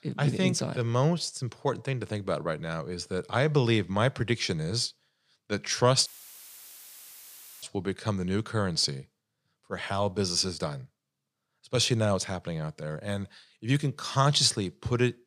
I think Inside. the most important thing to think about right now is that I believe my prediction is that trust will become the new currency for how business is done, especially now it's happening out there. And if you can consciously put it